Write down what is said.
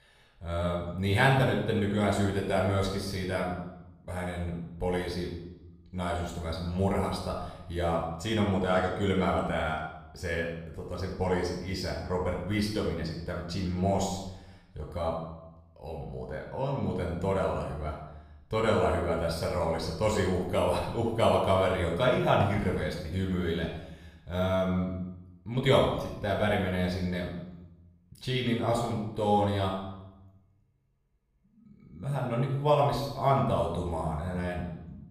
niin häntä nyt nykyään syytetään myöskin siitä hänen poliisi naisystävänsä murhasta. Ja siinä on muuten aika kylmäävä tämä, se, tota sen poliisin isä Robert Wisdomin ja sitten Jim Moss, joka on muuten, on muuten todella, hyvä, todella hyvä. tässä roolissa, tosi uhkaava, uhkaava kaveri, joka ei ihan hirveästi hymyile. Mutta ähm, mut joo, sitten tää Barry menee sinne Jeanin asuntoon ja hän on niinku valmis antautumaan. Ja näin